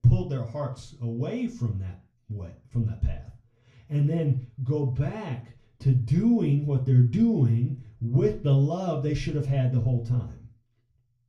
pulled their hearts away from that what from that path and then go back to doing what they're doing with the love they should have had the whole time.